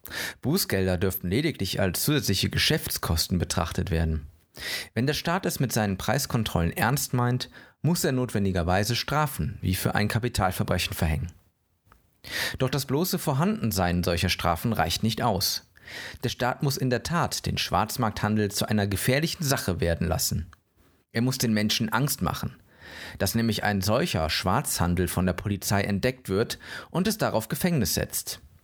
Bußgelder dürften lediglich als zusätzliche Geschäftskosten betrachtet werden. Wenn der Staat es mit seinen Preiskontrollen ernst meint, muss er notwendigerweise Strafen wie für ein Kapitalverbrechen verhängen. Doch das bloße Vorhandensein solcher Strafen reicht nicht aus. Der Staat muss in der Tat den Schwarzmarkthandel zu einer gefährlichen Sache werden lassen. Er muss den Menschen Angst machen dass nämlich ein solcher Schwarzhandel von der Polizei entdeckt wird und es darauf Gefängnis setzt.